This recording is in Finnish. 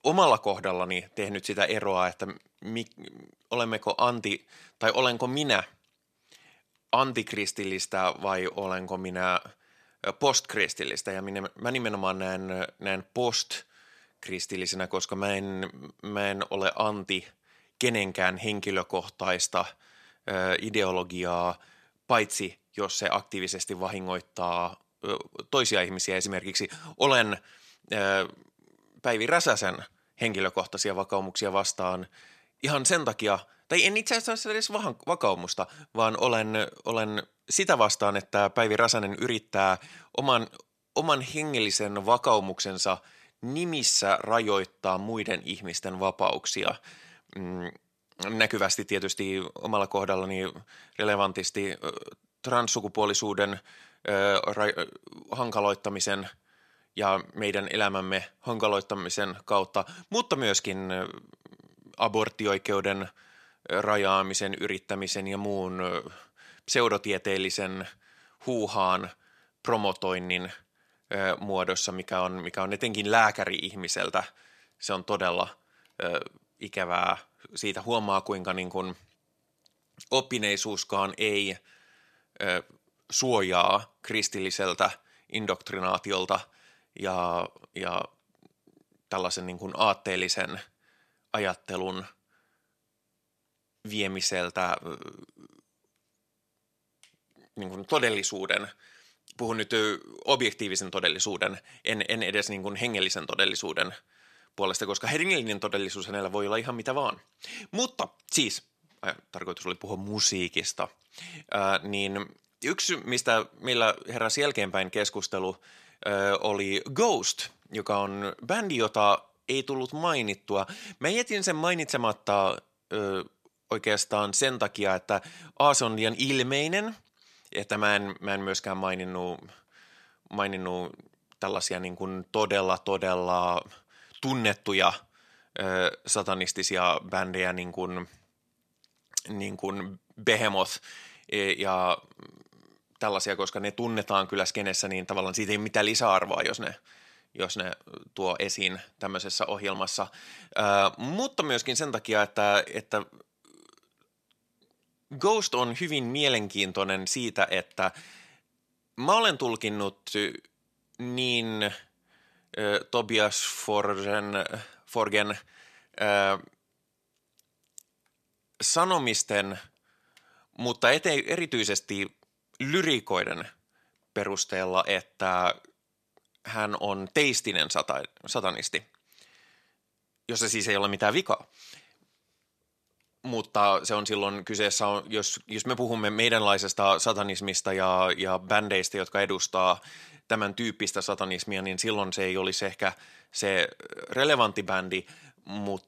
omalla kohdallani tehnyt sitä eroa, että mi, olemmeko anti- tai olenko minä antikristillistä vai olenko minä postkristillistä ja minä nimenomaan näen, näen postkristillisenä, koska mä en, mä en ole anti kenenkään henkilökohtaista ideologiaa, paitsi jos se aktiivisesti vahingoittaa toisia ihmisiä. Esimerkiksi olen Päivi Räsäsen henkilökohtaisia vakaumuksia vastaan ihan sen takia, tai en itse asiassa edes vakaumusta, vaan olen olen sitä vastaan, että Päivi Rasanen yrittää oman, oman hengellisen vakaumuksensa nimissä rajoittaa muiden ihmisten vapauksia. Mm, näkyvästi tietysti omalla kohdallani relevantisti transsukupuolisuuden eh, hankaloittamisen ja meidän elämämme hankaloittamisen kautta, mutta myöskin aborttioikeuden – rajaamisen, yrittämisen ja muun pseudotieteellisen huuhaan promotoinnin ä, muodossa, mikä on, mikä on etenkin lääkäri-ihmiseltä. Se on todella ä, ikävää. Siitä huomaa, kuinka niin kuin, opineisuuskaan ei ä, suojaa kristilliseltä indoktrinaatiolta ja, ja tällaisen niin kuin, aatteellisen ajattelun Viemiseltä niin kuin todellisuuden. Puhun nyt objektiivisen todellisuuden, en, en edes niin kuin hengellisen todellisuuden puolesta, koska hengellinen todellisuus hänellä voi olla ihan mitä vaan. Mutta siis, ai, tarkoitus oli puhua musiikista. Ää, niin yksi, mistä meillä heräsi jälkeenpäin keskustelu, ää, oli Ghost, joka on bändi, jota ei tullut mainittua. Mä jätin sen mainitsematta. Ää, Oikeastaan sen takia, että Aas on liian ilmeinen, että mä en, mä en myöskään maininnut, maininnut tällaisia niin kuin todella todella tunnettuja ö, satanistisia bändejä niin kuin, niin kuin Behemoth e, ja tällaisia, koska ne tunnetaan kyllä skenessä, niin tavallaan siitä ei mitään lisäarvoa, jos ne, jos ne tuo esiin tämmöisessä ohjelmassa, ö, mutta myöskin sen takia, että, että Ghost on hyvin mielenkiintoinen siitä, että mä olen tulkinnut niin äh, Tobias Forgen, Forgen äh, sanomisten, mutta ete- erityisesti lyrikoiden perusteella, että hän on teistinen sata- satanisti, jossa siis ei ole mitään vikaa. Mutta se on silloin kyseessä, jos, jos me puhumme meidänlaisesta satanismista ja, ja bändeistä, jotka edustaa tämän tyyppistä satanismia, niin silloin se ei olisi ehkä se relevantti bändi.